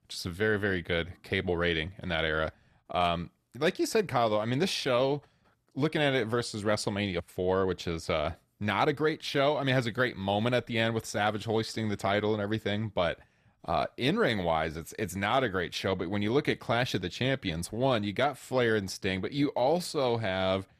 which is a very, very good cable rating in that era. Um, like you said, Kyle, though, I mean, this show, looking at it versus WrestleMania 4, which is uh, not a great show, I mean, it has a great moment at the end with Savage hoisting the title and everything, but. Uh, in-ring wise it's it's not a great show but when you look at clash of the champions one you got flair and sting but you also have